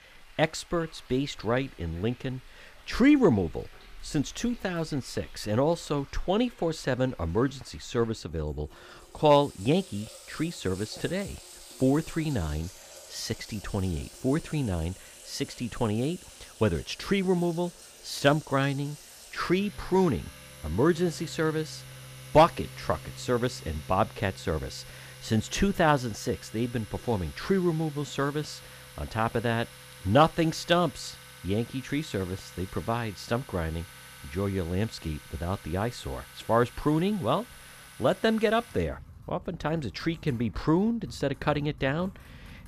experts based right in Lincoln, tree removal. Since 2006, and also 24 7 emergency service available, call Yankee Tree Service today 439 6028. 439 6028, whether it's tree removal, stump grinding, tree pruning, emergency service, bucket truck service, and bobcat service. Since 2006, they've been performing tree removal service. On top of that, nothing stumps. Yankee Tree Service, they provide stump grinding, enjoy your landscape without the eyesore. As far as pruning, well, let them get up there. Oftentimes a tree can be pruned instead of cutting it down.